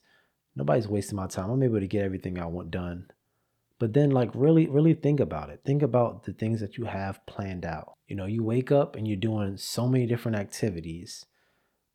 nobody's wasting my time. I'm able to get everything I want done but then like really really think about it think about the things that you have planned out you know you wake up and you're doing so many different activities